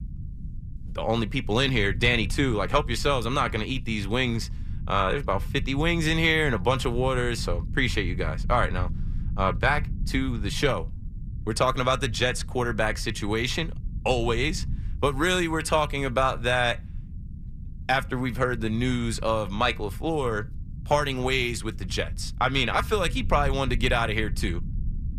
the only people in here. Danny, too. Like, help yourselves. I'm not going to eat these wings. Uh, there's about 50 wings in here and a bunch of waters. So appreciate you guys. All right, now, uh, back to the show we're talking about the jets quarterback situation always but really we're talking about that after we've heard the news of Michael LaFleur parting ways with the jets i mean i feel like he probably wanted to get out of here too